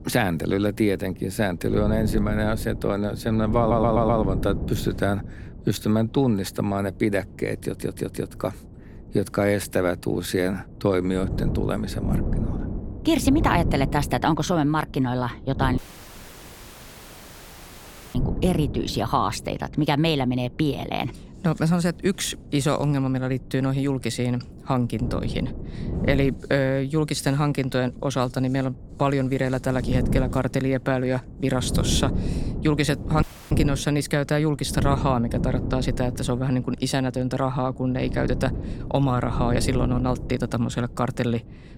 sääntelyllä tietenkin. Sääntely on ensimmäinen asia, toinen on sellainen valvonta, että pystytään pystymään tunnistamaan ne pidäkkeet, jotka, jotka estävät uusien toimijoiden tulemisen markkinoille. Kirsi, mitä ajattelet tästä, että onko Suomen markkinoilla jotain niin kuin erityisiä haasteita, että mikä meillä menee pieleen? No mä sanoisin, että yksi iso ongelma meillä liittyy noihin julkisiin hankintoihin. Eli ö, julkisten hankintojen osalta niin meillä on paljon vireillä tälläkin hetkellä kartelijepäilyjä virastossa. Julkiset hankinnoissa niissä käytetään julkista rahaa, mikä tarkoittaa sitä, että se on vähän niin kuin isänätöntä rahaa, kun ei käytetä omaa rahaa ja silloin on alttiita tämmöiselle